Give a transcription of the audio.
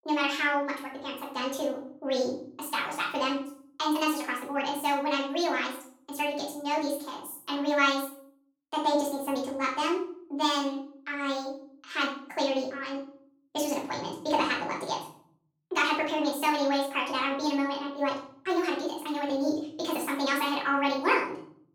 no matter how much work the parents have done to reestablish that for them and, and that's just across the board. And so when I realized and started to get to know these kids and realize that they just need somebody to love them, then I had clarity on this was an appointment because I had the love to give. God had prepared me in so many ways prior to that. I would be in a moment and I'd be like, I know how to do this. I know what they need because of something else I had already learned.